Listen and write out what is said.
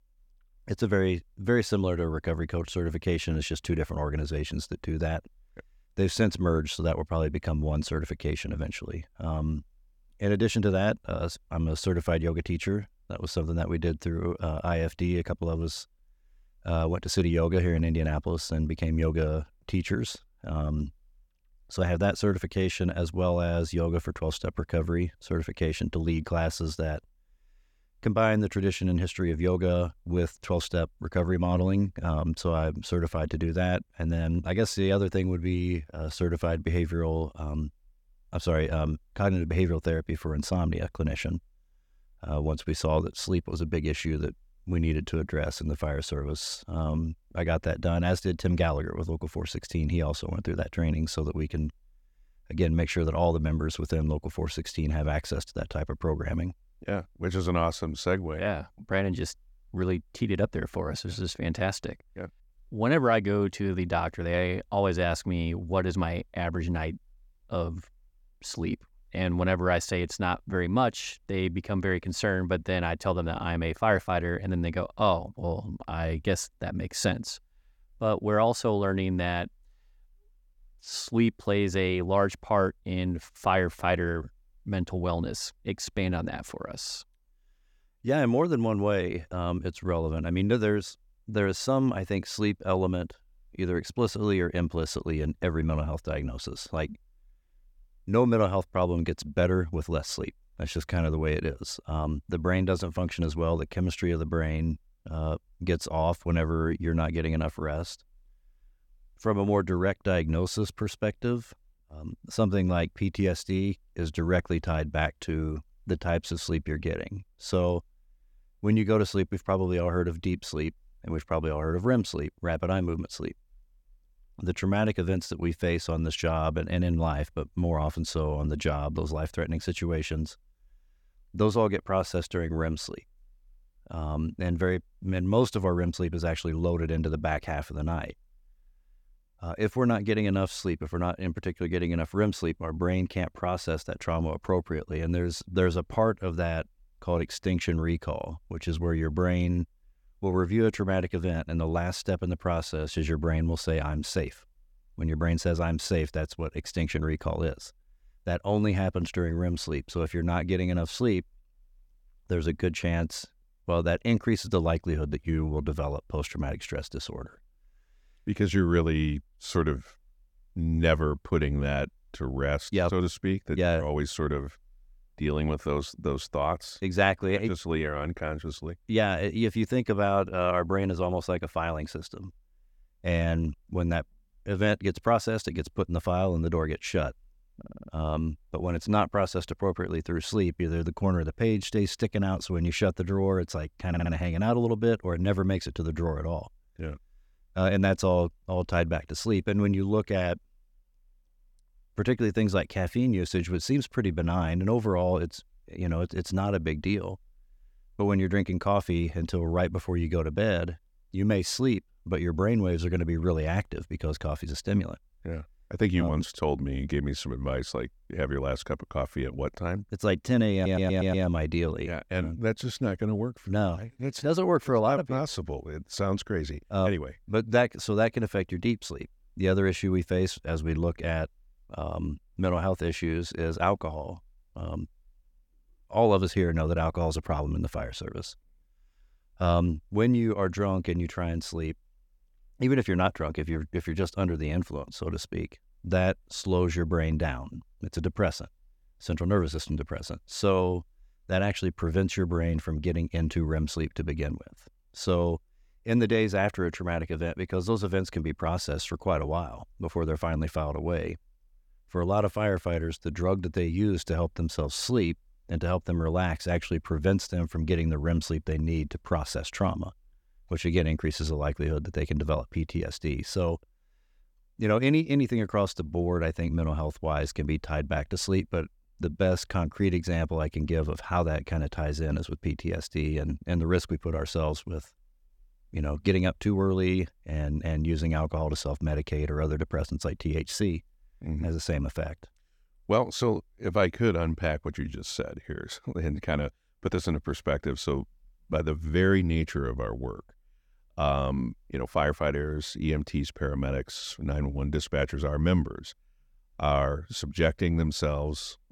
It's a very, very similar to a recovery coach certification. It's just two different organizations that do that. They've since merged, so that will probably become one certification eventually. Um, in addition to that, uh, I'm a certified yoga teacher. That was something that we did through uh, IFD. A couple of us uh, went to city yoga here in Indianapolis and became yoga teachers. Um, so I have that certification as well as yoga for 12 step recovery certification to lead classes that combine the tradition and history of yoga with 12-step recovery modeling um, so i'm certified to do that and then i guess the other thing would be a certified behavioral um, i'm sorry um, cognitive behavioral therapy for insomnia clinician uh, once we saw that sleep was a big issue that we needed to address in the fire service um, i got that done as did tim gallagher with local 416 he also went through that training so that we can again make sure that all the members within local 416 have access to that type of programming yeah, which is an awesome segue. Yeah, Brandon just really teed it up there for us. This is fantastic. Yeah. Whenever I go to the doctor, they always ask me, "What is my average night of sleep?" And whenever I say it's not very much, they become very concerned, but then I tell them that I'm a firefighter and then they go, "Oh, well, I guess that makes sense." But we're also learning that sleep plays a large part in firefighter Mental wellness. Expand on that for us. Yeah, in more than one way, um, it's relevant. I mean, there's there is some, I think, sleep element, either explicitly or implicitly, in every mental health diagnosis. Like, no mental health problem gets better with less sleep. That's just kind of the way it is. Um, the brain doesn't function as well. The chemistry of the brain uh, gets off whenever you're not getting enough rest. From a more direct diagnosis perspective. Um, something like PTSD is directly tied back to the types of sleep you're getting. So, when you go to sleep, we've probably all heard of deep sleep, and we've probably all heard of REM sleep, rapid eye movement sleep. The traumatic events that we face on this job and, and in life, but more often so on the job, those life-threatening situations, those all get processed during REM sleep. Um, and very, and most of our REM sleep is actually loaded into the back half of the night. Uh, if we're not getting enough sleep if we're not in particular getting enough REM sleep, our brain can't process that trauma appropriately and there's there's a part of that called extinction recall, which is where your brain will review a traumatic event and the last step in the process is your brain will say I'm safe. when your brain says I'm safe that's what extinction recall is. That only happens during REM sleep so if you're not getting enough sleep, there's a good chance well that increases the likelihood that you will develop post-traumatic stress disorder because you're really... Sort of never putting that to rest, yep. so to speak, that yeah. you're always sort of dealing with those those thoughts. Exactly. Consciously or unconsciously. Yeah. If you think about uh, our brain is almost like a filing system. And when that event gets processed, it gets put in the file and the door gets shut. Um, but when it's not processed appropriately through sleep, either the corner of the page stays sticking out. So when you shut the drawer, it's like kind of hanging out a little bit or it never makes it to the drawer at all. Yeah. Uh, and that's all, all tied back to sleep. And when you look at particularly things like caffeine usage, which seems pretty benign and overall it's, you know, it's, it's not a big deal. But when you're drinking coffee until right before you go to bed, you may sleep, but your brain brainwaves are going to be really active because coffee is a stimulant. Yeah. I think you um, once told me and gave me some advice, like have your last cup of coffee at what time? It's like 10 a.m. Ideally, yeah, and that's just not going to work for no, me. it doesn't work for a it's lot not of possible. people. Impossible. It sounds crazy. Uh, anyway, but that so that can affect your deep sleep. The other issue we face as we look at um, mental health issues is alcohol. Um, all of us here know that alcohol is a problem in the fire service. Um, when you are drunk and you try and sleep, even if you're not drunk, if you're if you're just under the influence, so to speak. That slows your brain down. It's a depressant, central nervous system depressant. So, that actually prevents your brain from getting into REM sleep to begin with. So, in the days after a traumatic event, because those events can be processed for quite a while before they're finally filed away, for a lot of firefighters, the drug that they use to help themselves sleep and to help them relax actually prevents them from getting the REM sleep they need to process trauma, which again increases the likelihood that they can develop PTSD. So, you know, any, anything across the board, I think mental health wise can be tied back to sleep. But the best concrete example I can give of how that kind of ties in is with PTSD and, and the risk we put ourselves with, you know, getting up too early and and using alcohol to self-medicate or other depressants like THC mm-hmm. has the same effect. Well, so if I could unpack what you just said here and kind of put this into perspective. So by the very nature of our work. Um, you know, firefighters, EMTs, paramedics, 911 dispatchers, our members are subjecting themselves